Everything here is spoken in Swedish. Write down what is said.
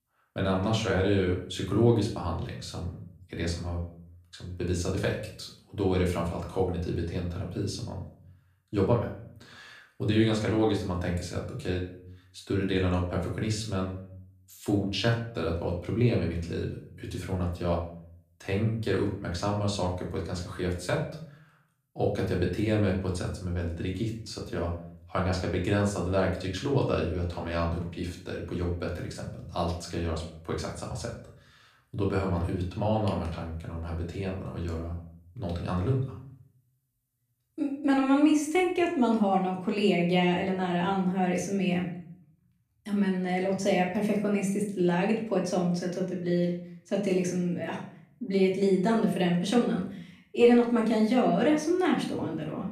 Men annars så är det ju- psykologisk behandling som är det som har liksom bevisad effekt. Och Då är det framförallt kognitiv beteendeterapi som man jobbar med. Och Det är ju ganska logiskt om man tänker sig att okay, större delen av perfektionismen fortsätter att vara ett problem i mitt liv utifrån att jag tänker och uppmärksammar saker på ett ganska skevt sätt. Och att jag beter mig på ett sätt som är väldigt rigitt så att jag har en ganska begränsad verktygslåda i hur jag tar mig an uppgifter på jobbet till exempel. Allt ska göras på exakt samma sätt. Och Då behöver man utmana de här tankarna och de här beteendena och göra någonting annorlunda. Men om man misstänker att man har någon kollega eller nära anhörig som är ja men, låt säga perfektionistiskt lagd på ett sånt sätt så att det blir, att det liksom, ja, blir ett lidande för den personen. Är det något man kan göra som närstående då?